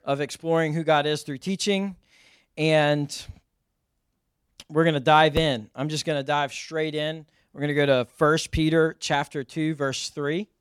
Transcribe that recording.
of exploring who god is through teaching and we're going to dive in i'm just going to dive straight in we're going to go to 1 peter chapter 2 verse